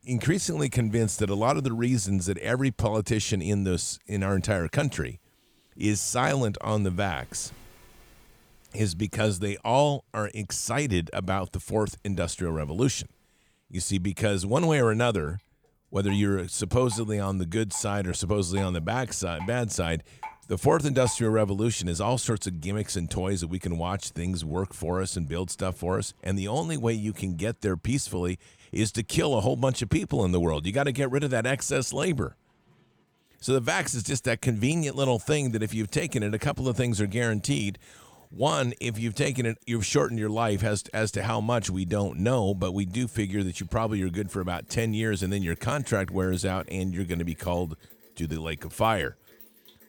increasingly convinced that a lot of the reasons that every politician in this in our entire country is silent on the vax is because they all are excited about the fourth industrial revolution. You see, because one way or another, whether you're supposedly on the good side or supposedly on the back side, bad side. The fourth industrial revolution is all sorts of gimmicks and toys that we can watch things work for us and build stuff for us. And the only way you can get there peacefully is to kill a whole bunch of people in the world. You got to get rid of that excess labor. So the vax is just that convenient little thing that if you've taken it, a couple of things are guaranteed. One, if you've taken it, you've shortened your life. As to, as to how much, we don't know, but we do figure that you probably are good for about 10 years and then your contract wears out and you're going to be called to the lake of fire.